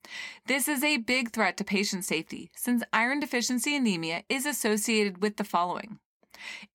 This is a big threat to patient safety since iron deficiency anemia is associated with the following